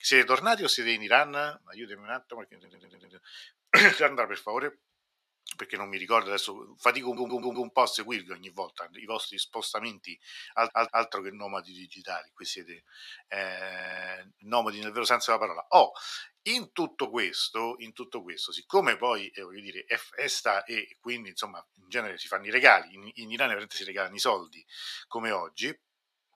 siete tornati o siete in Iran, Aiutami un attimo, perché... Andare, per favore, perché non mi ricordo, adesso fatico un po' a seguirvi ogni volta i vostri spostamenti. Altro che nomadi digitali, qui siete eh, nomadi nel vero senso della parola. Ho oh, in, in tutto questo: siccome poi eh, voglio dire, festa e quindi insomma in genere si fanno i regali. In, in Irlanda si regalano i soldi, come oggi,